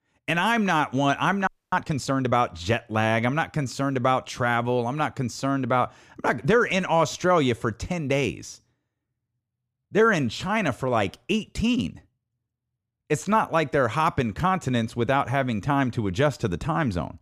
and I'm not one I'm not concerned about jet lag I'm not concerned about travel I'm not concerned about I'm not, they're in Australia for 10 days. they're in China for like 18. It's not like they're hopping continents without having time to adjust to the time zone.